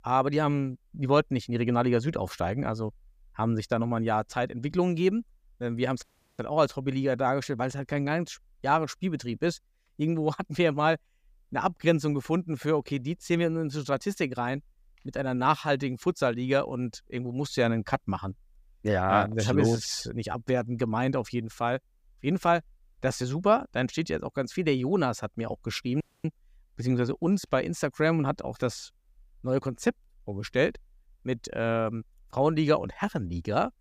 Aber die haben, die wollten nicht in die Regionalliga Süd aufsteigen, also haben sich da nochmal ein Jahr Zeitentwicklungen gegeben. Wir haben es dann halt auch als Hobbyliga dargestellt, weil es halt kein ganz jahres Spielbetrieb ist. Irgendwo hatten wir mal eine Abgrenzung gefunden für, okay, die ziehen wir in unsere Statistik rein mit einer nachhaltigen Futsalliga und irgendwo musst du ja einen Cut machen. Ja, ja deshalb ist es nicht abwertend gemeint auf jeden Fall. Auf jeden Fall, das ist ja super. Dann steht jetzt auch ganz viel. Der Jonas hat mir auch geschrieben, beziehungsweise uns bei Instagram und hat auch das neue Konzept vorgestellt mit ähm, Frauenliga und Herrenliga.